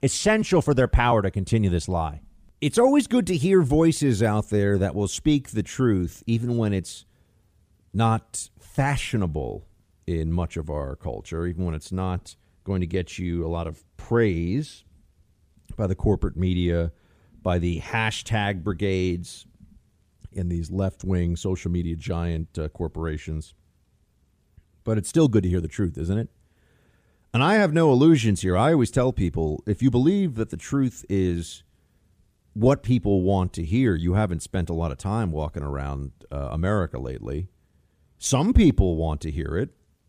Essential for their power to continue this lie. It's always good to hear voices out there that will speak the truth, even when it's not fashionable in much of our culture, even when it's not going to get you a lot of praise by the corporate media, by the hashtag brigades in these left wing social media giant uh, corporations. But it's still good to hear the truth, isn't it? And I have no illusions here. I always tell people if you believe that the truth is what people want to hear, you haven't spent a lot of time walking around uh, America lately. Some people want to hear it.